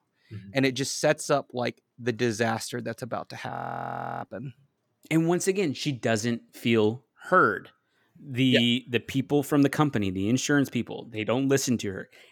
mm-hmm. and it just sets up like, the disaster that's about to happen. And once again, she doesn't feel heard. The yeah. the people from the company, the insurance people, they don't listen to her.